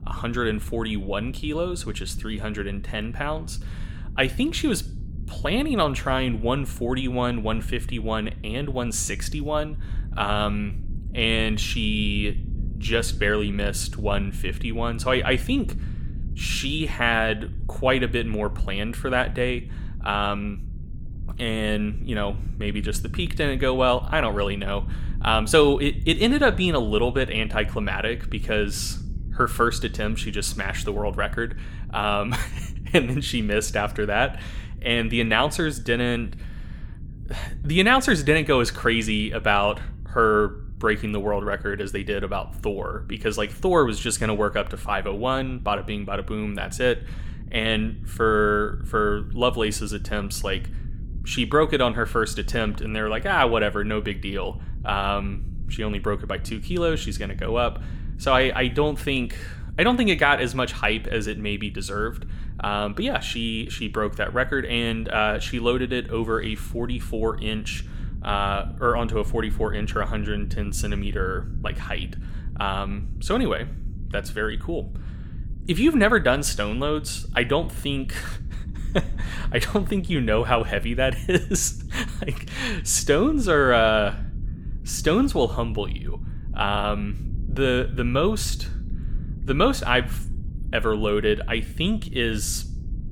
kilos, which is 310 pounds. I think she was planning on trying 141, 151, and 161, um, and she just barely missed 151. So I, I think. She had quite a bit more planned for that day, um, and you know maybe just the peak didn't go well. I don't really know. Um, so it, it ended up being a little bit anticlimactic because her first attempt she just smashed the world record, um, and then she missed after that. And the announcers didn't the announcers didn't go as crazy about her breaking the world record as they did about Thor because like Thor was just going to work up to five Oh one, bada bing, bada boom, that's it. And for, for Lovelace's attempts, like she broke it on her first attempt and they're like, ah, whatever, no big deal. Um, she only broke it by two kilos. She's going to go up. So I, I don't think, I don't think it got as much hype as it may be deserved. Um, but yeah, she, she broke that record and, uh, she loaded it over a 44 inch, uh or onto a 44 inch or 110 centimeter like height. Um so anyway, that's very cool. If you've never done stone loads, I don't think I don't think you know how heavy that is. like stones are uh stones will humble you. Um the the most the most I've ever loaded I think is